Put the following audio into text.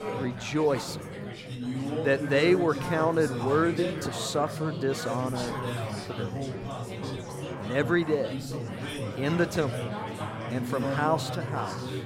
rejoicing that they were counted worthy to suffer dishonor for the name. And every day in the temple and from house to house,